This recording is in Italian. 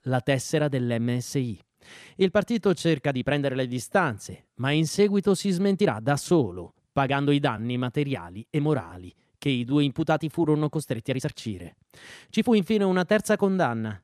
la tessera dell'MSI. Il partito cerca di prendere le distanze, ma in seguito si smentirà da solo, pagando i danni materiali e morali che i due imputati furono costretti a risarcire. Ci fu infine una terza condanna